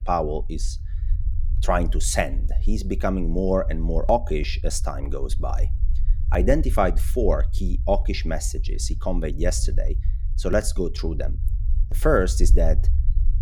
Powell is trying to send he's becoming more and more awkish as time goes by identified four key awkish messages he conveyed yesterday so let's go through them the first is that